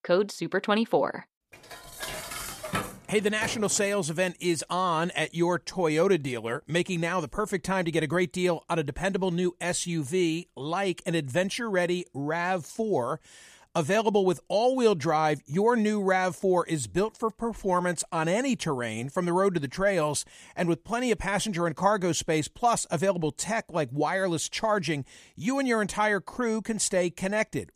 code super24. Hey, the national sales event is on at your Toyota dealer, making now the perfect time to get a great deal on a dependable new SUV like an adventure-ready RAV4. Available with all wheel drive, your new RAV4 is built for performance on any terrain from the road to the trails. And with plenty of passenger and cargo space, plus available tech like wireless charging, you and your entire crew can stay connected.